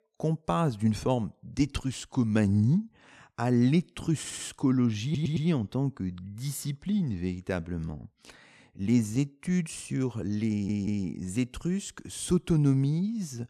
qu'on passe d'une forme d'étruscomanie à l'étruscologie en tant que discipline, véritablement. Les études sur les étrusques s'autonomisent